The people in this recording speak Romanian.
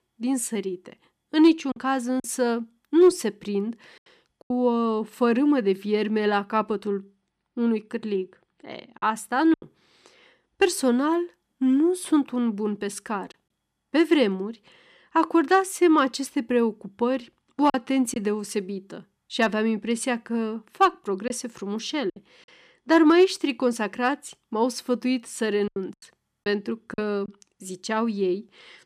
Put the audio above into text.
din sărite. În niciun caz, însă, nu se prind cu o fărâmă de fierme la capătul unui cârlig. asta nu. Personal, nu sunt un bun pescar. Pe vremuri, acordasem aceste preocupări o atenție deosebită și aveam impresia că fac progrese frumușele, dar maestrii consacrați m-au sfătuit să renunț, pentru că, ziceau ei,